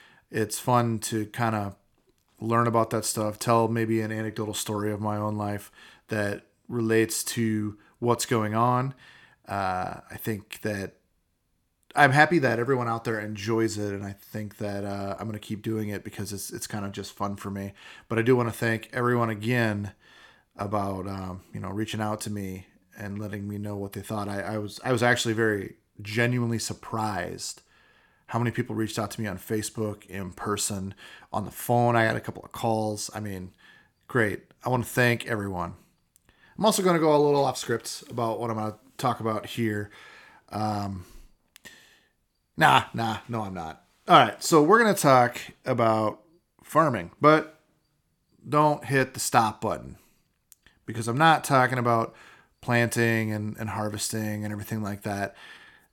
it's fun to kind of learn about that stuff tell maybe an anecdotal story of my own life that relates to what's going on uh, i think that i'm happy that everyone out there enjoys it and i think that uh, i'm going to keep doing it because it's, it's kind of just fun for me but i do want to thank everyone again about um, you know reaching out to me and letting me know what they thought i, I was i was actually very genuinely surprised how many people reached out to me on Facebook, in person, on the phone? I had a couple of calls. I mean, great. I want to thank everyone. I'm also going to go a little off script about what I'm going to talk about here. Um, nah, nah, no, I'm not. All right. So we're going to talk about farming, but don't hit the stop button because I'm not talking about planting and, and harvesting and everything like that.